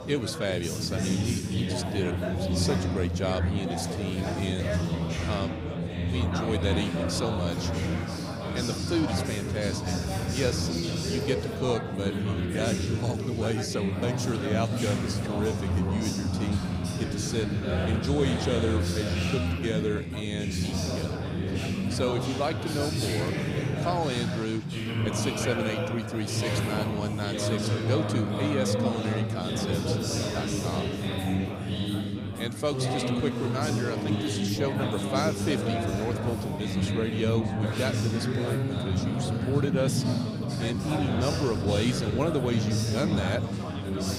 it was fabulous. I mean, he he just did a, such a great job he and his team and uh, we enjoyed that evening so much. And the food is fantastic. Yes, you get to cook, but he guides you along the way. So we make sure the outcome is terrific and you and your team get to sit and enjoy each other as you cook together and eat together. So if you'd like to know more, call Andrew at 678 336 9196 or go to asculinaryconcepts.com. And folks, just a quick reminder. I think this is show number 550 for North Fulton Business Radio. We've gotten to this point because you've supported us in any number of ways, and one of the ways you've done that